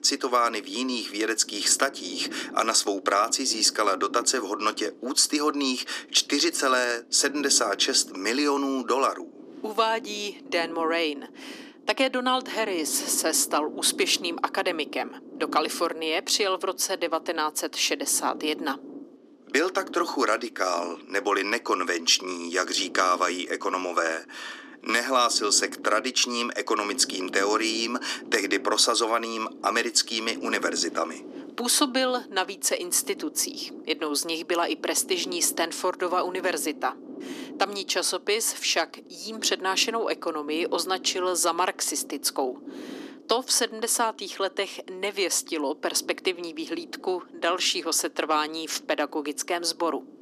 citovány v jiných vědeckých statích a na svou práci získala dotace v hodnotě úctyhodných 4,76 milionů dolarů. Uvádí Dan Moraine. Také Donald Harris se stal úspěšným akademikem. Do Kalifornie přijel v roce 1961. Byl tak trochu radikál, neboli nekonvenční, jak říkávají ekonomové. Nehlásil se k tradičním ekonomickým teoriím, tehdy prosazovaným americkými univerzitami. Působil na více institucích. Jednou z nich byla i prestižní Stanfordova univerzita. Tamní časopis však jím přednášenou ekonomii označil za marxistickou. To v 70. letech nevěstilo perspektivní výhlídku dalšího setrvání v pedagogickém sboru.